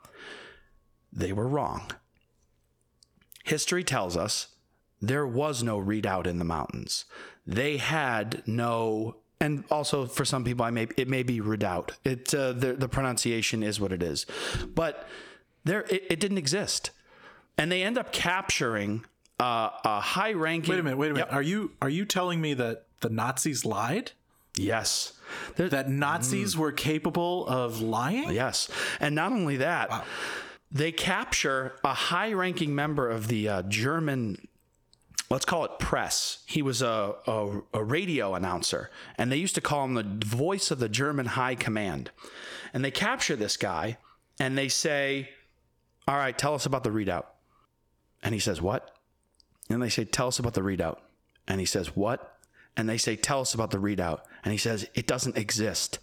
They were wrong history tells us there was no redoubt in the mountains they had no and also for some people i may it may be redoubt it uh, the the pronunciation is what it is but there it, it didn't exist and they end up capturing uh, a a high ranking wait a minute wait a yep. minute are you are you telling me that the nazis lied yes They're, that nazis um, were capable of lying yes and not only that wow they capture a high-ranking member of the uh, german, let's call it press. he was a, a, a radio announcer, and they used to call him the voice of the german high command. and they capture this guy, and they say, all right, tell us about the readout. and he says, what? and they say, tell us about the readout. and he says, what? and they say, tell us about the readout. and he says, it doesn't exist.